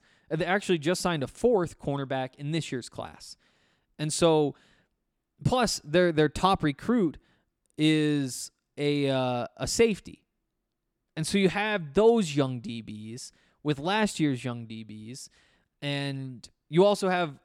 They actually just signed a fourth cornerback in this year's class, and so, plus their their top recruit is a uh, a safety, and so you have those young DBs with last year's young DBs, and you also have